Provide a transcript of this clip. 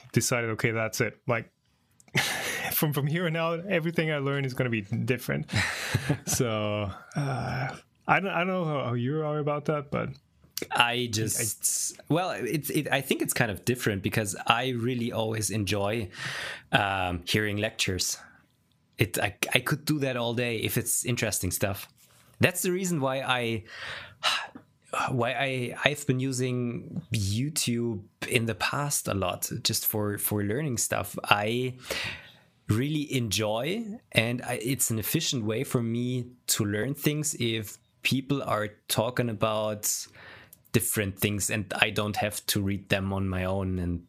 decided okay that's it like from from here on out everything i learn is going to be different so uh, I, don't, I don't know how, how you are about that but I just well it's it I think it's kind of different because I really always enjoy um hearing lectures. It I I could do that all day if it's interesting stuff. That's the reason why I why I have been using YouTube in the past a lot just for for learning stuff. I really enjoy and I, it's an efficient way for me to learn things if people are talking about different things and i don't have to read them on my own and